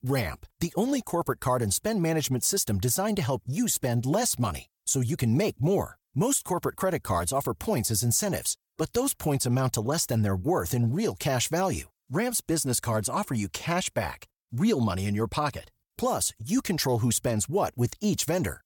ramp the only corporate card and spend management system designed to help you spend less money so you can make more most corporate credit cards offer points as incentives but those points amount to less than their worth in real cash value ramp's business cards offer you cash back real money in your pocket plus you control who spends what with each vendor